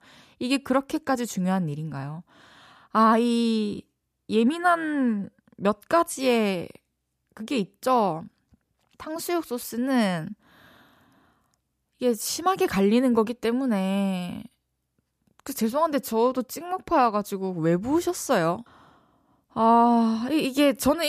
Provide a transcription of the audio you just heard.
이게 그렇게까지 중요한 일인가요? 아, 이 예민한 몇 가지의 그게 있죠. 탕수육 소스는 이게 심하게 갈리는 거기 때문에 그 죄송한데 저도 찍먹파여 가지고 왜 부으셨어요? 아, 이, 이게 저는